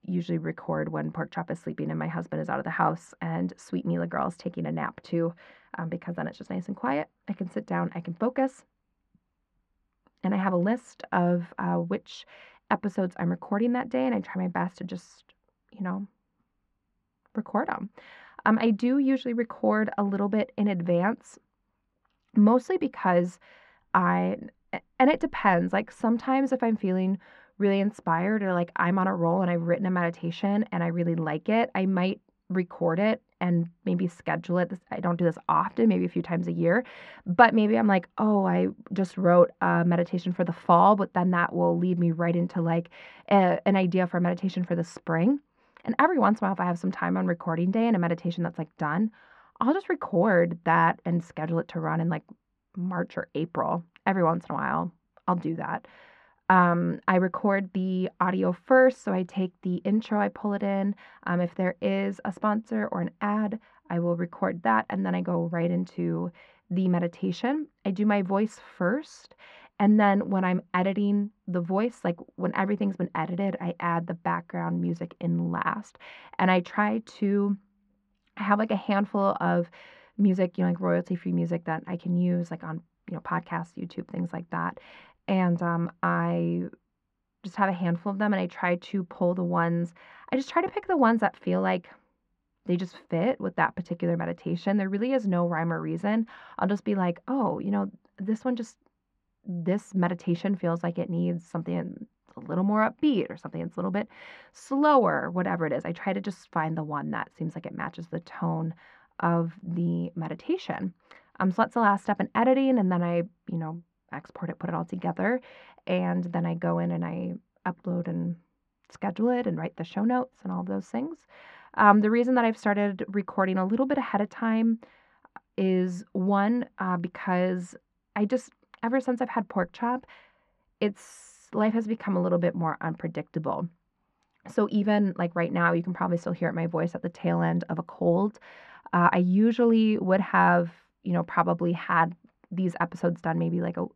usually record when Porkchop is sleeping and my husband is out of the house, and Sweet Mila girl is taking a nap too, um, because then it's just nice and quiet. I can sit down, I can focus, and I have a list of uh, which episodes I'm recording that day, and I try my best to just, you know, record them. Um, I do usually record a little bit in advance. Mostly because I, and it depends. Like, sometimes if I'm feeling really inspired or like I'm on a roll and I've written a meditation and I really like it, I might record it and maybe schedule it. I don't do this often, maybe a few times a year. But maybe I'm like, oh, I just wrote a meditation for the fall, but then that will lead me right into like a, an idea for a meditation for the spring. And every once in a while, if I have some time on recording day and a meditation that's like done, I'll just record that and schedule it to run in like March or April. Every once in a while, I'll do that. Um, I record the audio first. So I take the intro, I pull it in. Um, if there is a sponsor or an ad, I will record that. And then I go right into the meditation. I do my voice first. And then when I'm editing the voice, like when everything's been edited, I add the background music in last. And I try to. I have like a handful of music, you know, like royalty free music that I can use, like on, you know, podcasts, YouTube, things like that. And um, I just have a handful of them and I try to pull the ones. I just try to pick the ones that feel like they just fit with that particular meditation. There really is no rhyme or reason. I'll just be like, oh, you know, this one just, this meditation feels like it needs something. A little more upbeat, or something. It's a little bit slower, whatever it is. I try to just find the one that seems like it matches the tone of the meditation. Um, so that's the last step in editing, and then I, you know, export it, put it all together, and then I go in and I upload and schedule it, and write the show notes and all those things. Um, the reason that I've started recording a little bit ahead of time is one uh, because I just ever since I've had pork chop. It's life has become a little bit more unpredictable. So even like right now, you can probably still hear it my voice at the tail end of a cold. Uh, I usually would have, you know, probably had these episodes done maybe like a,